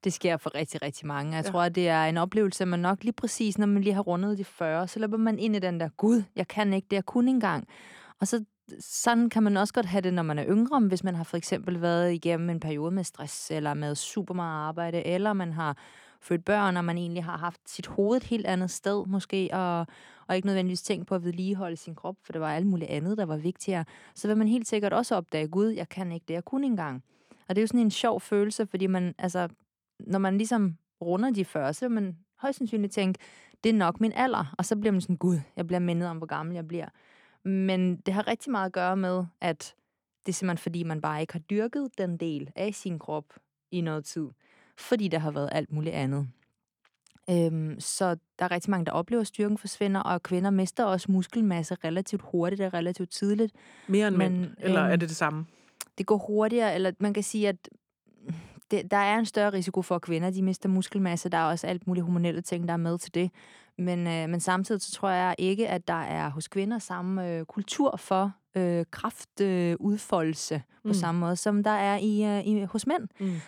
Det sker for rigtig, rigtig mange. Jeg ja. tror, at det er en oplevelse, man nok lige præcis, når man lige har rundet de 40, så løber man ind i den der, gud, jeg kan ikke det er kun engang. Og så sådan kan man også godt have det, når man er yngre, hvis man har for eksempel været igennem en periode med stress, eller med super meget arbejde, eller man har født børn, og man egentlig har haft sit hoved et helt andet sted måske, og, og ikke nødvendigvis tænkt på at vedligeholde sin krop, for det var alt muligt andet, der var vigtigere, så vil man helt sikkert også opdage, Gud, jeg kan ikke det, jeg kunne engang. Og det er jo sådan en sjov følelse, fordi man, altså, når man ligesom runder de 40, så vil man højst sandsynligt tænke, det er nok min alder, og så bliver man sådan, Gud, jeg bliver mindet om, hvor gammel jeg bliver. Men det har rigtig meget at gøre med, at det er simpelthen, fordi man bare ikke har dyrket den del af sin krop i noget tid fordi der har været alt muligt andet. Øhm, så der er ret mange der oplever at styrken forsvinder og kvinder mister også muskelmasse relativt hurtigt og relativt tidligt. Mere end mænd eller øhm, er det det samme? Det går hurtigere eller man kan sige at det, der er en større risiko for, at kvinder de mister muskelmasse, der er også alt muligt hormonelle ting, der er med til det. Men, øh, men samtidig så tror jeg ikke, at der er hos kvinder samme øh, kultur for øh, kraftudfoldelse øh, mm. på samme måde, som der er i, øh, i hos mænd. Mm.